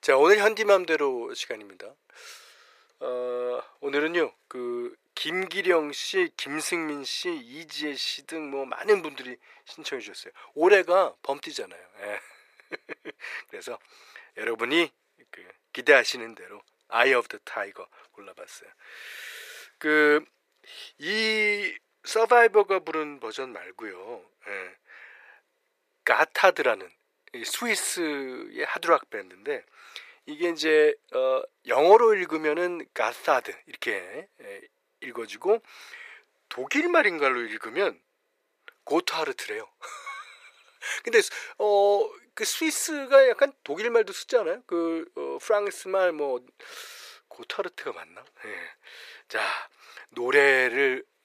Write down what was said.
자~ 오늘 현디맘대로 시간입니다 어~ 오늘은요 그~ 김기령씨, 김승민씨, 이지애씨 등뭐 많은 분들이 신청해 주셨어요. 올해가 범띠잖아요. 그래서 여러분이 그 기대하시는 대로 Eye of the Tiger 골라봤어요. 그이 서바이버가 부른 버전 말고요 가타드라는 스위스의 하드락 밴드인데 이게 이제 어 영어로 읽으면은 가사드 이렇게 에. 읽어지고 독일 말인가로 읽으면 고트하르트래요. 근데 어그 스위스가 약간 독일 말도 쓰잖아요. 그 어, 프랑스 말뭐 고트하르트가 맞나? 네. 자 노래를